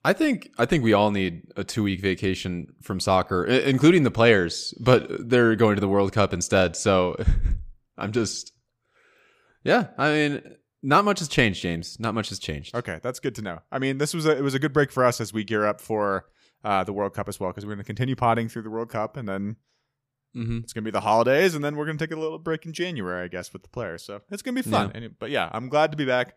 I think I think we all need a two week vacation from soccer, I- including the players. But they're going to the World Cup instead. So I'm just yeah. I mean. Not much has changed, James. Not much has changed. Okay, that's good to know. I mean, this was a it was a good break for us as we gear up for uh, the World Cup as well, because we're going to continue potting through the World Cup, and then mm-hmm. it's going to be the holidays, and then we're going to take a little break in January, I guess, with the players. So it's going to be fun. Yeah. And, but yeah, I'm glad to be back.